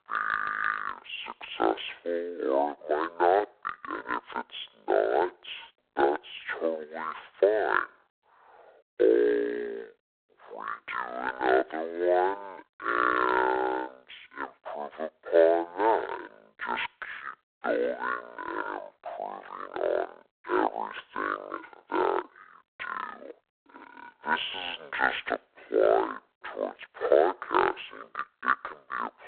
be successful or it might not be. And if it's not, that's totally fine. I'll redo another one and improve upon that and just keep building and improving on everything that you do. This isn't just applied towards podcasting, it can be